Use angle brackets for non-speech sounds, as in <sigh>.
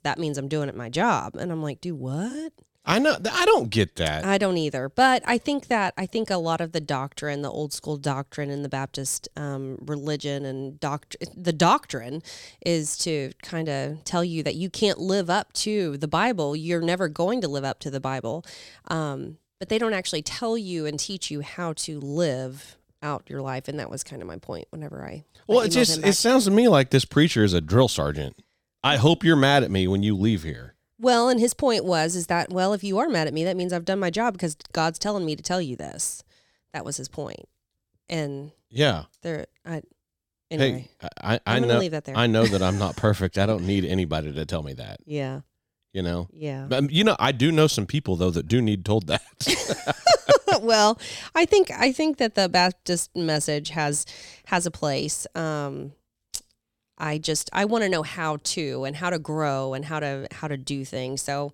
that means i'm doing it my job and i'm like do what I know. I don't get that. I don't either. But I think that I think a lot of the doctrine, the old school doctrine in the Baptist um, religion and doctrine, the doctrine is to kind of tell you that you can't live up to the Bible. You're never going to live up to the Bible. Um, but they don't actually tell you and teach you how to live out your life. And that was kind of my point whenever I. Well, like it just it to sounds you. to me like this preacher is a drill sergeant. I hope you're mad at me when you leave here well and his point was is that well if you are mad at me that means i've done my job because god's telling me to tell you this that was his point point. and yeah there i anyway, hey, i, I I'm gonna know leave that there. i know that i'm not perfect i don't need anybody to tell me that yeah you know yeah But you know i do know some people though that do need told that <laughs> <laughs> well i think i think that the baptist message has has a place um I just I want to know how to and how to grow and how to how to do things. So,